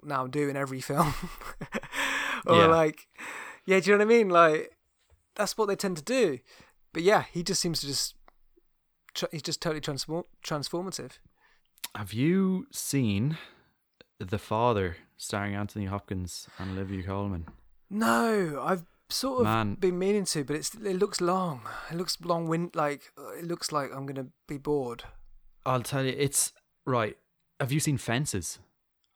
now do in every film. or yeah. like, yeah, do you know what i mean? like, that's what they tend to do. But yeah, he just seems to just. Tra- he's just totally transform- transformative. Have you seen The Father starring Anthony Hopkins and Olivia Coleman? No, I've sort of Man. been meaning to, but it's, it looks long. It looks long wind, like, it looks like I'm going to be bored. I'll tell you, it's. Right. Have you seen Fences?